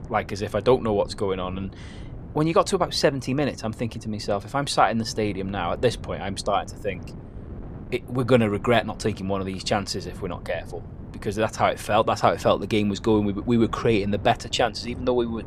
like as if I don't know what's going on. And when you got to about seventy minutes, I'm thinking to myself: if I'm sat in the stadium now at this point, I'm starting to think. It, we're going to regret not taking one of these chances if we're not careful, because that's how it felt. That's how it felt. The game was going. We, we were creating the better chances, even though we were